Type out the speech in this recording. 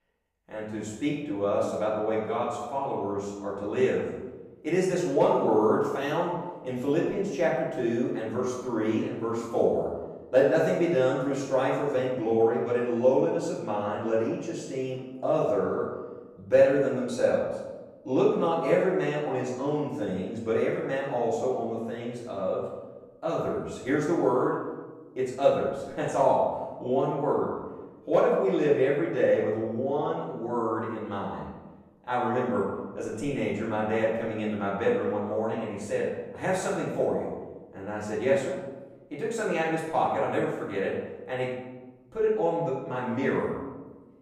and to speak to us about the way God's followers are to live. It is this one word found in Philippians chapter 2 and verse 3 and verse 4. Let nothing be done through strife or vainglory, but in lowliness of mind let each esteem other better than themselves. Look not every man on his own things, but every man also on the things of others. Here's the word it's others. That's all. One word. What if we lived every day with one word in mind? I remember as a teenager my dad coming into my bedroom one morning and he said i have something for you and i said yes sir he took something out of his pocket i'll never forget it and he put it on the, my mirror